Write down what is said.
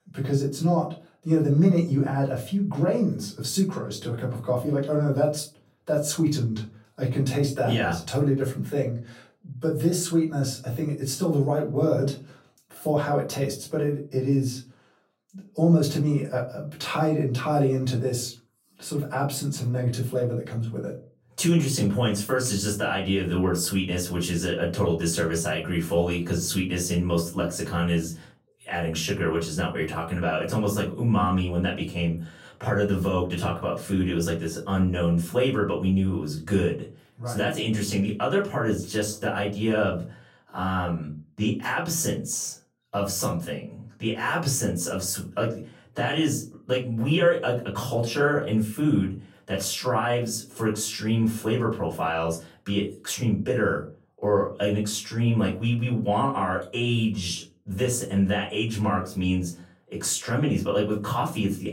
because it's not, you know, the minute you add a few grains of sucrose to a cup of coffee, you're like, oh no, that's that's sweetened. I can taste that. Yeah. It's a totally different thing. But this sweetness, I think it's still the right word for how it tastes. But it, it is almost to me a, a tied entirely into this sort of absence of negative flavor that comes with it two interesting points first is just the idea of the word sweetness which is a, a total disservice i agree fully cuz sweetness in most lexicon is adding sugar which is not what you're talking about it's almost like umami when that became part of the vogue to talk about food it was like this unknown flavor but we knew it was good right. so that's interesting the other part is just the idea of um the absence of something the absence of like that is like we are a, a culture in food that strives for extreme flavor profiles, be it extreme bitter or an extreme, like we we want our age, this and that age marks means extremities. But like with coffee, it's the